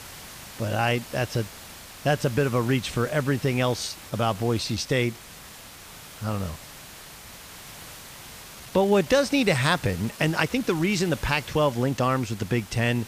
but i that's a that's a bit of a reach for everything else about boise state i don't know but what does need to happen, and I think the reason the Pac 12 linked arms with the Big Ten